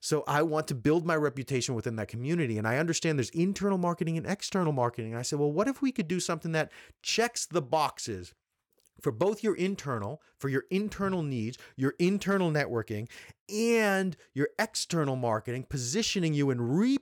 So, I want to build my reputation within that community. And I understand there's internal marketing and external marketing. And I said, Well, what if we could do something that checks the boxes? for both your internal for your internal needs, your internal networking and your external marketing, positioning you and